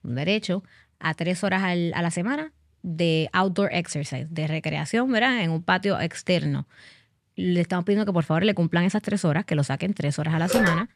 derecho a tres horas al, a la semana de outdoor exercise, de recreación, ¿verdad? En un patio externo. Le estamos pidiendo que por favor le cumplan esas tres horas, que lo saquen tres horas a la semana,